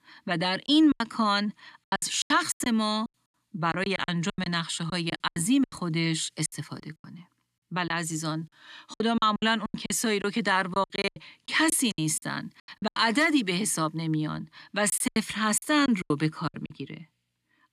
و در این مکان از شخص ما برای انجام نقشه های عظیم خودش استفاده کنه. بله عزیزان خدا معمولا اون کسایی رو که در واقع کسی نیستن و عددی به حساب نمیان و صفر هستن رو به کار میگیره